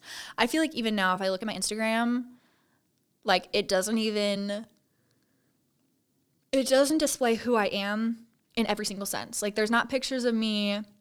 I feel like even now if I look at my Instagram like it doesn't even it doesn't display who I am. In every single sense. Like, there's not pictures of me